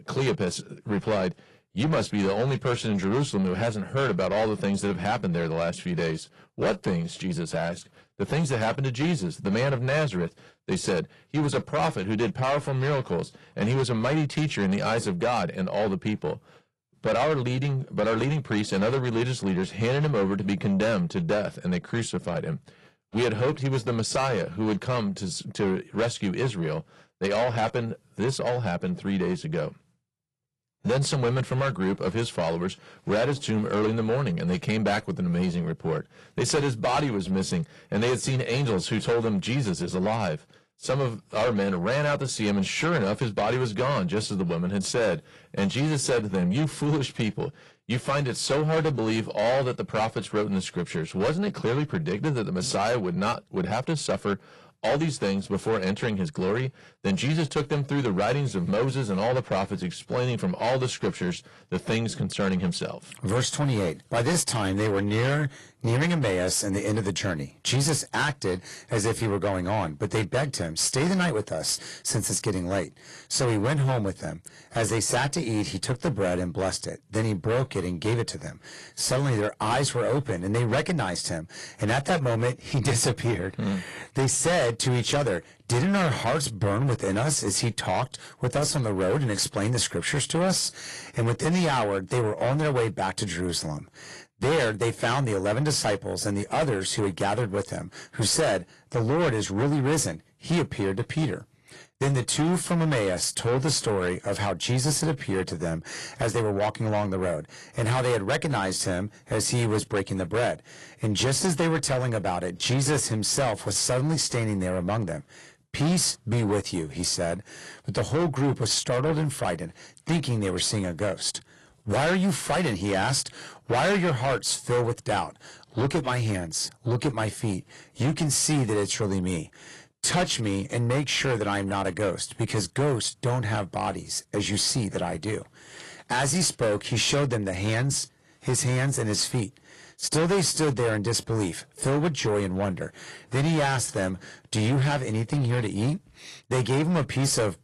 cleopas replied you must be the only person in jerusalem who hasn't heard about all the things that have happened there the last few days what things jesus asked the things that happened to jesus the man of nazareth they said he was a prophet who did powerful miracles and he was a mighty teacher in the eyes of god and all the people but our leading but our leading priests and other religious leaders handed him over to be condemned to death and they crucified him we had hoped he was the Messiah who would come to to rescue Israel. They all happened this all happened 3 days ago. Then some women from our group of his followers were at his tomb early in the morning and they came back with an amazing report. They said his body was missing and they had seen angels who told them Jesus is alive. Some of our men ran out to see him and sure enough his body was gone just as the women had said. And Jesus said to them, "You foolish people, you find it so hard to believe all that the prophets wrote in the scriptures. Wasn't it clearly predicted that the Messiah would not would have to suffer all these things before entering his glory? Then Jesus took them through the writings of Moses and all the prophets explaining from all the scriptures the things concerning himself. Verse 28. By this time they were near nearing emmaus and the end of the journey jesus acted as if he were going on but they begged him stay the night with us since it's getting late so he went home with them as they sat to eat he took the bread and blessed it then he broke it and gave it to them suddenly their eyes were opened and they recognized him and at that moment he disappeared mm-hmm. they said to each other didn't our hearts burn within us as he talked with us on the road and explained the scriptures to us and within the hour they were on their way back to jerusalem there they found the eleven disciples and the others who had gathered with them, who said, The Lord is really risen. He appeared to Peter. Then the two from Emmaus told the story of how Jesus had appeared to them as they were walking along the road, and how they had recognized him as he was breaking the bread. And just as they were telling about it, Jesus himself was suddenly standing there among them. Peace be with you, he said. But the whole group was startled and frightened, thinking they were seeing a ghost why are you frightened he asked why are your hearts filled with doubt look at my hands look at my feet you can see that it's really me touch me and make sure that I am not a ghost because ghosts don't have bodies as you see that I do as he spoke he showed them the hands his hands and his feet still they stood there in disbelief filled with joy and wonder then he asked them do you have anything here to eat they gave him a piece of